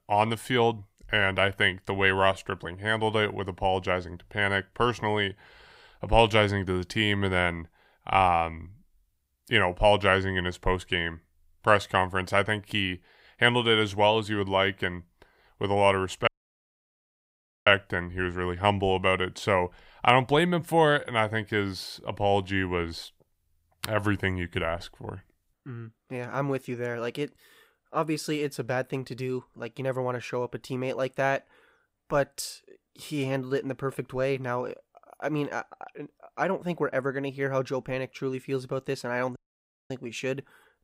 on the field. And I think the way Ross Stripling handled it with apologizing to Panic personally, apologizing to the team, and then um, you know apologizing in his post game press conference, I think he handled it as well as you would like and with a lot of respect and he was really humble about it. So, I don't blame him for it and I think his apology was everything you could ask for. Mm-hmm. Yeah, I'm with you there. Like it obviously it's a bad thing to do. Like you never want to show up a teammate like that, but he handled it in the perfect way. Now, I mean, I, I don't think we're ever going to hear how Joe Panic truly feels about this and I don't think we should.